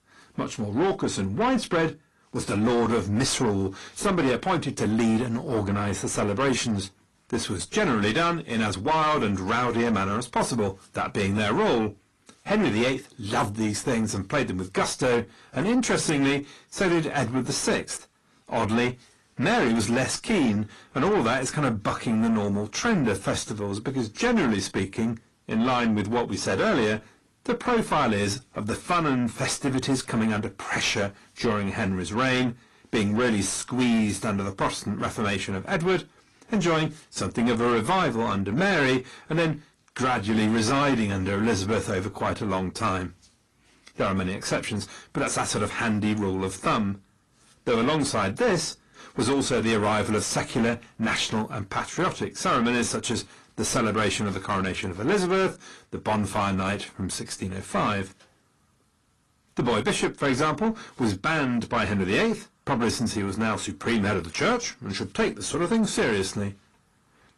Much more raucous and widespread was the Lord of Misrule, somebody appointed to lead and organise the celebrations. This was generally done in as wild and rowdy a manner as possible, that being their role. Henry VIII loved these things and played them with gusto, and interestingly, so did Edward VI. Oddly, Mary was less keen, and all of that is kind of bucking the normal trend of festivals because, generally speaking, in line with what we said earlier, the profile is of the fun and festivities coming under pressure during Henry's reign, being really squeezed under the Protestant Reformation of Edward, enjoying something of a revival under Mary, and then gradually residing under Elizabeth over quite a long time. There are many exceptions, but that's that sort of handy rule of thumb. Though alongside this, was also the arrival of secular national and patriotic ceremonies such as the celebration of the coronation of elizabeth the bonfire night from 1605 the boy bishop for example was banned by henry viii probably since he was now supreme head of the church and should take the sort of thing seriously